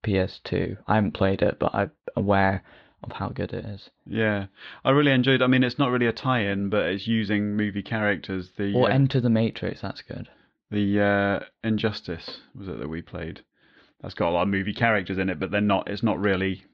ps2 i haven't played it but i'm aware of how good it is yeah i really enjoyed it. i mean it's not really a tie-in but it's using movie characters the or uh, enter the matrix that's good the uh injustice was it that we played that's got a lot of movie characters in it, but they're not. It's not really.